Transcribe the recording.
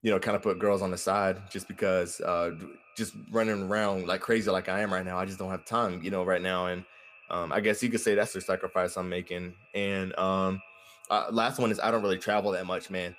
you know, kind of put girls on the side just because uh, just running around like crazy like I am right now. I just don't have time, you know, right now. And um, I guess you could say that's a sacrifice I'm making. And um, uh, last one is I don't really travel that much, man.